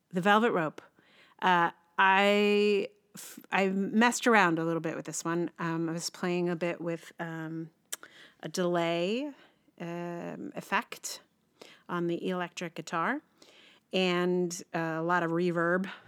the velvet rope. Uh, I f- I messed around a little bit with this one. Um, I was playing a bit with. Um, a delay um, effect on the electric guitar and uh, a lot of reverb,